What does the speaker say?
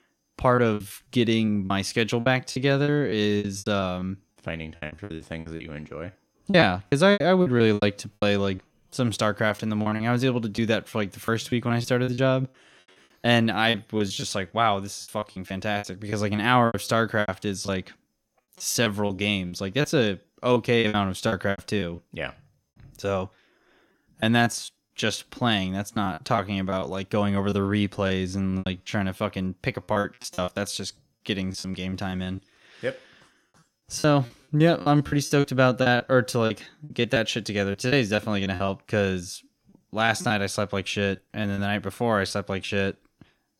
part of getting my schedule back together is um, finding time for the things that you enjoy. Yeah. Cause I, I would really like to play like some StarCraft in the morning. I was able to do that for like the first week when I started the job. And I was just like, wow, this is fucking fantastic. Because like an hour of StarCraft is like several games. Like, that's a. Okay, amount of StarCraft 2. Yeah. So, and that's just playing. That's not talking about like going over the replays and like trying to fucking pick apart stuff. That's just getting some game time in. Yep. So, yeah, I'm pretty stoked about that or to like get that shit together. Today's definitely going to help because last night I slept like shit and then the night before I slept like shit.